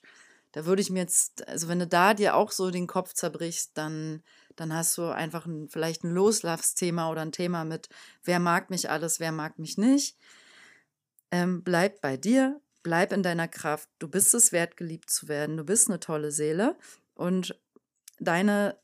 Da würde ich mir jetzt, also wenn du da dir auch so den Kopf zerbrichst, dann, dann hast du einfach ein, vielleicht ein Loslaufsthema oder ein Thema mit, wer mag mich alles, wer mag mich nicht. Ähm, Bleib bei dir. Bleib in deiner Kraft, du bist es wert, geliebt zu werden, du bist eine tolle Seele und deine